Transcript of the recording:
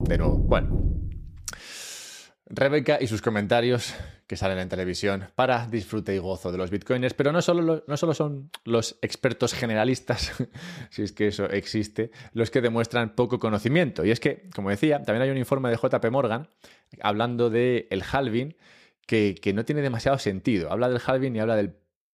de nuevo. Bueno... Rebeca y sus comentarios que salen en televisión para disfrute y gozo de los bitcoins, pero no solo, lo, no solo son los expertos generalistas, si es que eso existe, los que demuestran poco conocimiento. Y es que, como decía, también hay un informe de JP Morgan hablando del de halving que, que no tiene demasiado sentido. Habla del halving y habla del